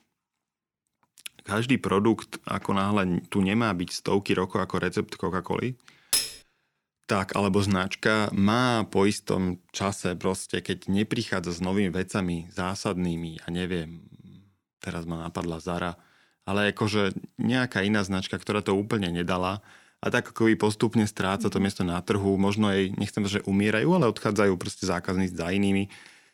každý produkt, ako náhle tu nemá byť stovky rokov ako recept coca coly tak alebo značka má po istom čase proste, keď neprichádza s novými vecami zásadnými a ja neviem, teraz ma napadla Zara, ale akože nejaká iná značka, ktorá to úplne nedala, a tak ako by postupne stráca to miesto na trhu, možno jej, nechcem, že umierajú, ale odchádzajú proste zákazníci za inými,